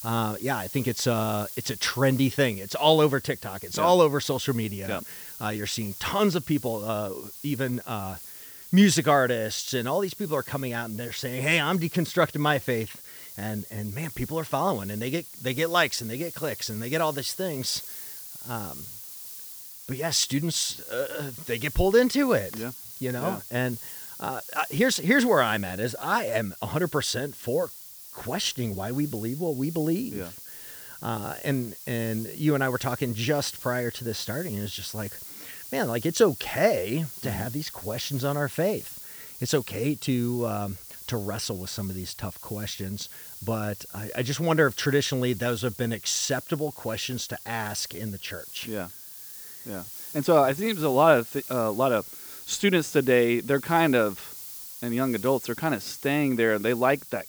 uh, yeah, I think it's a it's a trendy thing. It's all over TikTok. It's yep. all over social media. Yep. And, uh, you're seeing tons of people, uh, even uh, music artists, and all these people are coming out and they're saying, "Hey, I'm deconstructing my faith." And and man, people are following, and they get they get likes, and they get clicks, and they get all these things. Um, yes, yeah, students uh, they get pulled into it yeah. you know yeah. and uh, here's here's where I'm at is I am hundred percent for questioning why we believe what we believe yeah. uh, and and you and I were talking just prior to this starting and it's just like man like it's okay to have these questions on our faith. it's okay to um, to wrestle with some of these tough questions but I, I just wonder if traditionally those have been acceptable questions to ask in the church yeah. Yeah, and so I think there's a lot of th- uh, a lot of students today. They're kind of and young adults. They're kind of staying there, and they like that